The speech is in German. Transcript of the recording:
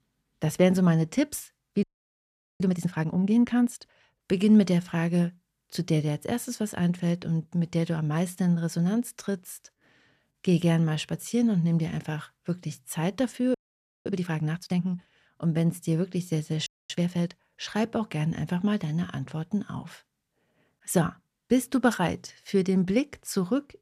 das wären so meine Tipps wie du mit diesen Fragen umgehen kannst. Beginn mit der Frage, zu der dir als erstes was einfällt und mit der du am meisten in Resonanz trittst. Geh gern mal spazieren und nimm dir einfach wirklich Zeit dafür, über die Fragen nachzudenken. Und wenn es dir wirklich sehr, sehr schwer fällt, schreib auch gern einfach mal deine Antworten auf. So, bist du bereit für den Blick zurück